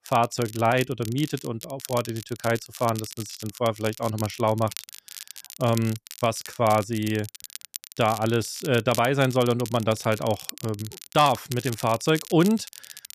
Fahrzeug leiht oder mietet und vor Ort in die Türkei zu fahren, dass man sich dann vorher vielleicht auch nochmal schlau macht, ähm, was quasi. Da alles äh, dabei sein soll und ob man das halt auch ähm, darf mit dem Fahrzeug und